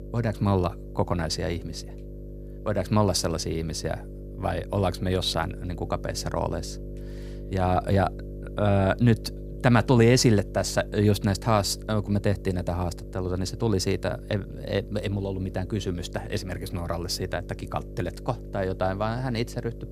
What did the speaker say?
voidaanko me olla kokonaisia ihmisiä? Voidaanko me olla sellaisia ihmisiä, vai ollaanko me jossain niin kuin, kapeissa rooleissa? Ja, ja öö, nyt tämä tuli esille tässä, just näistä haast- kun me tehtiin näitä haastatteluja, niin se tuli siitä, ei ei, ei, ei mulla ollut mitään kysymystä esimerkiksi nuoralle siitä, että kikaltteletko tai jotain, vaan hän itse ryhtyi